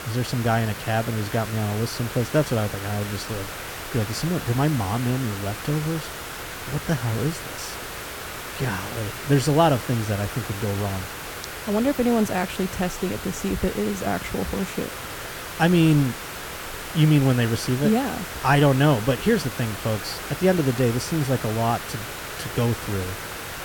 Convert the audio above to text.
Is there some guy in a cabin who's got me on a list someplace? That's what I would think, and I would just like be like, is someone, did my mom mail me leftovers? What the hell is this? Golly. There's a lot of things that I think would go wrong. I wonder if anyone's actually testing it to see if it is actual horseshit. I mean... You mean when they receive it? Yeah. I don't know. But here's the thing, folks. At the end of the day, this seems like a lot to to go through